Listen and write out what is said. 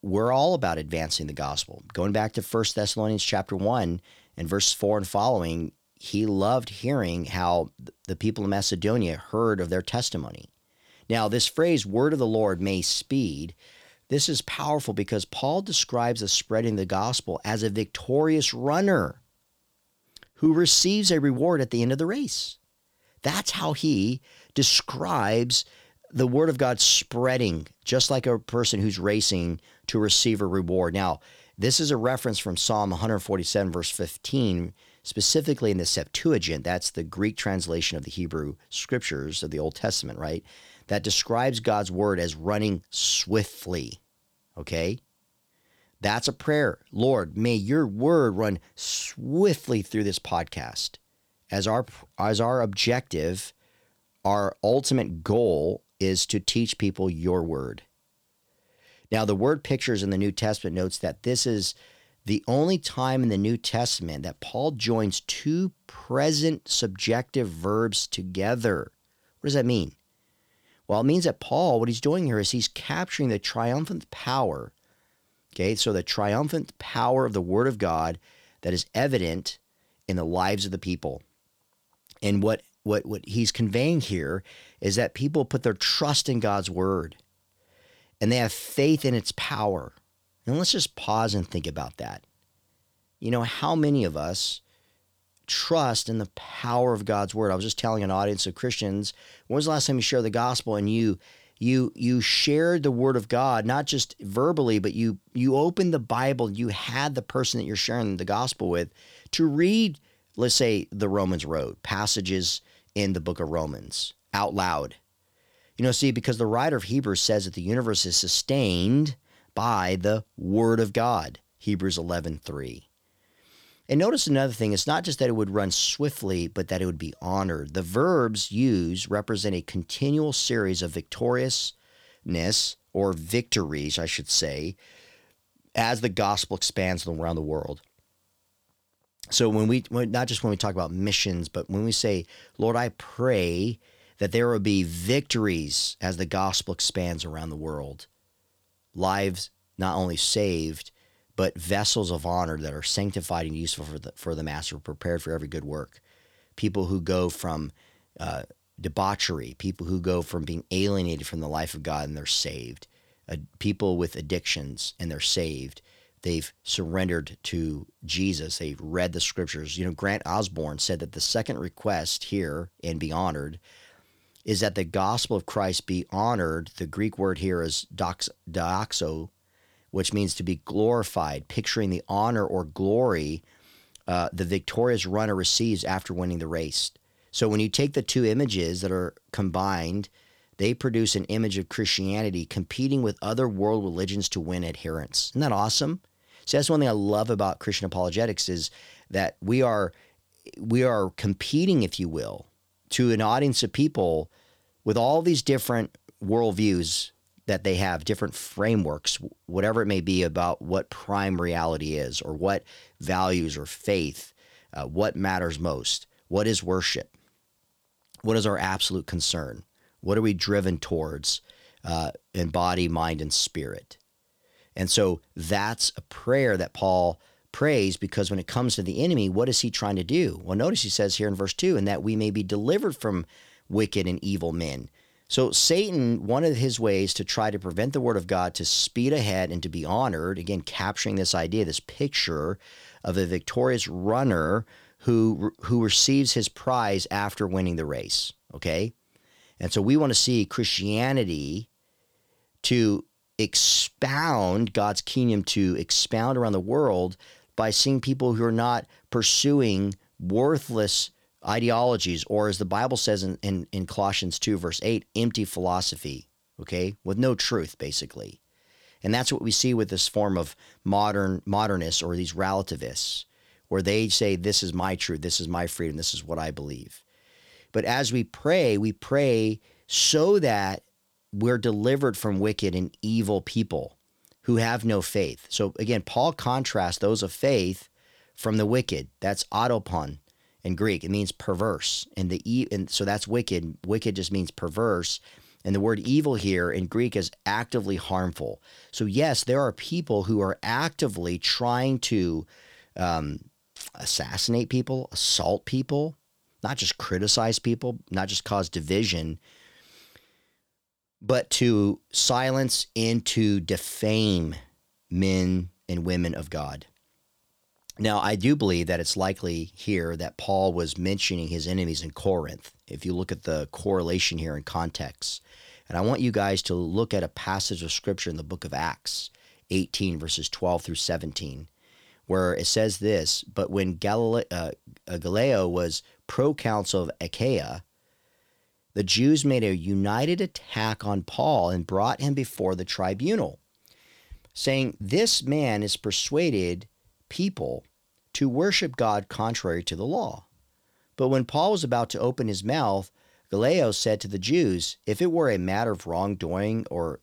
were all about advancing the gospel. Going back to 1 Thessalonians chapter one and verse four and following, he loved hearing how the people of Macedonia heard of their testimony. Now, this phrase, word of the Lord may speed, this is powerful because Paul describes the spreading of the gospel as a victorious runner who receives a reward at the end of the race. That's how he describes the word of God spreading, just like a person who's racing to receive a reward. Now, this is a reference from Psalm 147, verse 15, specifically in the Septuagint. That's the Greek translation of the Hebrew scriptures of the Old Testament, right? that describes God's word as running swiftly. Okay? That's a prayer. Lord, may your word run swiftly through this podcast. As our as our objective our ultimate goal is to teach people your word. Now, the word pictures in the New Testament notes that this is the only time in the New Testament that Paul joins two present subjective verbs together. What does that mean? Well, it means that Paul, what he's doing here is he's capturing the triumphant power. Okay, so the triumphant power of the word of God that is evident in the lives of the people. And what what what he's conveying here is that people put their trust in God's word and they have faith in its power. And let's just pause and think about that. You know how many of us trust in the power of God's word. I was just telling an audience of Christians, when was the last time you shared the gospel and you you you shared the word of God, not just verbally, but you you opened the Bible, you had the person that you're sharing the gospel with to read, let's say the Romans wrote, passages in the book of Romans out loud. You know, see, because the writer of Hebrews says that the universe is sustained by the Word of God, Hebrews eleven three. 3. And notice another thing it's not just that it would run swiftly but that it would be honored the verbs used represent a continual series of victoriousness or victories I should say as the gospel expands around the world so when we not just when we talk about missions but when we say lord i pray that there will be victories as the gospel expands around the world lives not only saved but vessels of honor that are sanctified and useful for the for the master, prepared for every good work, people who go from uh, debauchery, people who go from being alienated from the life of God, and they're saved. Uh, people with addictions and they're saved. They've surrendered to Jesus. They've read the scriptures. You know, Grant Osborne said that the second request here and be honored is that the gospel of Christ be honored. The Greek word here is dox, doxo. Which means to be glorified, picturing the honor or glory uh, the victorious runner receives after winning the race. So when you take the two images that are combined, they produce an image of Christianity competing with other world religions to win adherence. Isn't that awesome? See that's one thing I love about Christian apologetics is that we are we are competing, if you will, to an audience of people with all these different worldviews. That they have different frameworks, whatever it may be, about what prime reality is or what values or faith, uh, what matters most, what is worship, what is our absolute concern, what are we driven towards uh, in body, mind, and spirit. And so that's a prayer that Paul prays because when it comes to the enemy, what is he trying to do? Well, notice he says here in verse 2 and that we may be delivered from wicked and evil men. So, Satan, one of his ways to try to prevent the word of God to speed ahead and to be honored, again, capturing this idea, this picture of a victorious runner who, who receives his prize after winning the race. Okay? And so, we want to see Christianity to expound, God's kingdom to expound around the world by seeing people who are not pursuing worthless ideologies or as the Bible says in in Colossians two verse eight, empty philosophy, okay, with no truth basically. And that's what we see with this form of modern modernists or these relativists, where they say, This is my truth, this is my freedom, this is what I believe. But as we pray, we pray so that we're delivered from wicked and evil people who have no faith. So again, Paul contrasts those of faith from the wicked. That's autopon. In Greek, it means perverse. And, the, and so that's wicked. Wicked just means perverse. And the word evil here in Greek is actively harmful. So, yes, there are people who are actively trying to um, assassinate people, assault people, not just criticize people, not just cause division, but to silence and to defame men and women of God. Now, I do believe that it's likely here that Paul was mentioning his enemies in Corinth, if you look at the correlation here in context. And I want you guys to look at a passage of scripture in the book of Acts, 18, verses 12 through 17, where it says this But when Galileo was proconsul of Achaia, the Jews made a united attack on Paul and brought him before the tribunal, saying, This man is persuaded. People to worship God contrary to the law. But when Paul was about to open his mouth, Galileo said to the Jews, If it were a matter of wrongdoing or